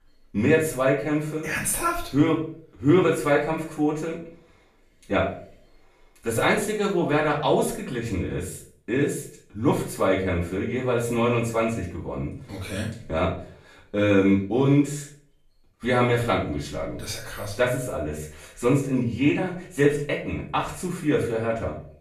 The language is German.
mehr Zweikämpfe. Ernsthaft? Hö- höhere Zweikampfquote. Ja. Das einzige, wo Werder ausgeglichen ist, ist Luftzweikämpfe, jeweils 29 gewonnen. Okay. Ja. Ähm, und wir haben mehr Flanken geschlagen. Das ist ja krass. Das ist alles. Sonst in jeder, selbst Ecken, 8 zu 4 für Hertha.